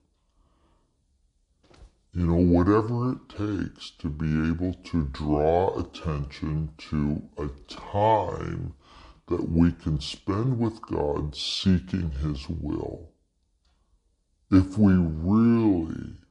you know, whatever it takes to be able to draw attention to a time that we can spend with God seeking His will. If we really,